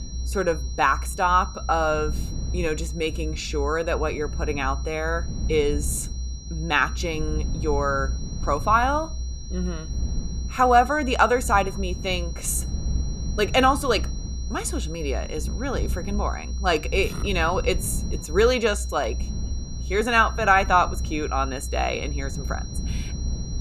Sort of backstop of you know just making sure that what you're putting out there is matching your profile. Mm-hmm. However, the other side of me thinks like and also like my social media is really freaking boring. Like it, you know, it's it's really just like here's an outfit I thought was cute on this day, and here's some friends.